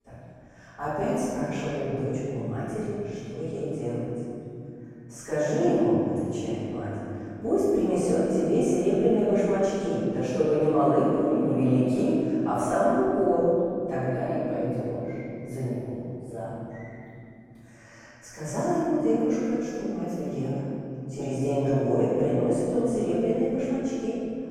Опять спрашивает дочь у матери, что ей делать. Скажи ему, отвечает мать, пусть принесет тебе серебряные башмачки, да чтобы не малы были, не велики, а в самую пору. Тогда и пойдешь за него замуж. Сказала ему девушка, что мать велела. Через день-другой приносит он серебряные башмачки,